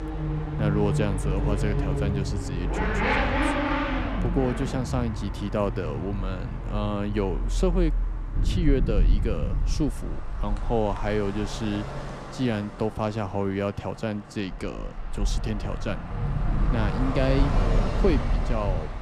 ？那如果这样子的话，这个挑战就是直接拒聚,聚这样子。不过，就像上一集提到的，我们呃有社会契约的一个束缚，然后还有就是，既然都发下好语要挑战这个九十天挑战，那应该会比较